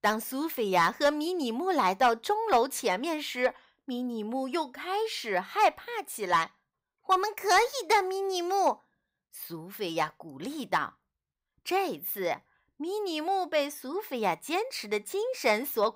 当苏菲亚和迷你木来到钟楼前面时，迷你木又开始害怕起来。我们可以的，迷你木，苏菲亚鼓励道。这一次，迷你木被苏菲亚坚持的精神所